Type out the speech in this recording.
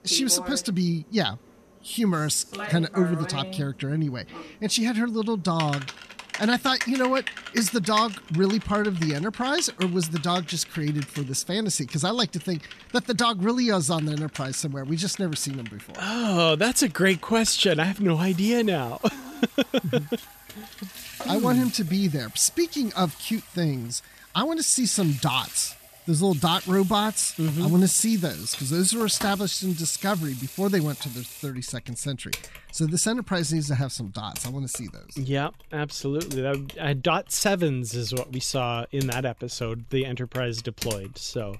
she was supposed to be yeah humorous kind of over the top character anyway and she had her little dog and i thought you know what is the dog really part of the enterprise or was the dog just created for this fantasy because i like to think that the dog really is on the enterprise somewhere we just never seen him before oh that's a great question i have no idea now Hmm. I want him to be there. Speaking of cute things, I want to see some dots. Those little dot robots, mm-hmm. I want to see those because those were established in Discovery before they went to the 32nd century. So, this enterprise needs to have some dots. I want to see those. Yeah, absolutely. Dot sevens is what we saw in that episode, the enterprise deployed. So,